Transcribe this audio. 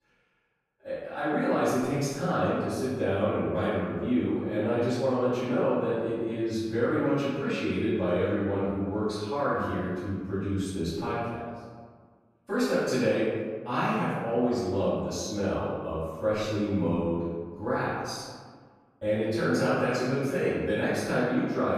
I realize it takes time to sit down and write a review, and I just want to let you know that it is very much appreciated by everyone who works hard here to produce this podcast. First up today. I have always loved the smell of freshly mowed grass. And it turns out that's a good thing. The next time you